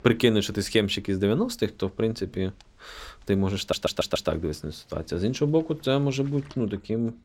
прикину, що ти схемщик із 90-х, то, в принципі, ти можеш так дивитися на цю ситуацію. А з іншого боку, це може бути, ну, таким